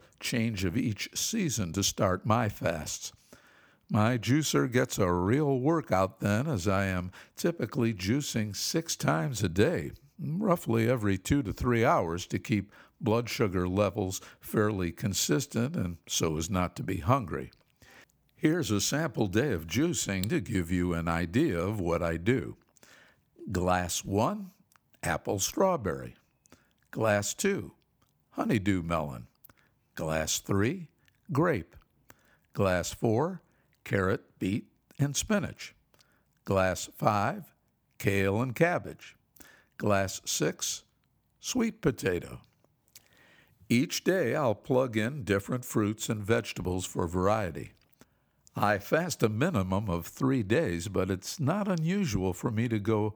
change of each season to start my fasts. My juicer gets a real workout then, as I am typically juicing six times a day, roughly every two to three hours to keep blood sugar levels fairly consistent and so as not to be hungry. Here's a sample day of juicing to give you an idea of what I do Glass one, apple strawberry. Glass two, honeydew melon. Glass three, grape. Glass four, carrot, beet, and spinach. Glass five, kale and cabbage. Glass six, sweet potato. Each day I'll plug in different fruits and vegetables for variety. I fast a minimum of three days, but it's not unusual for me to go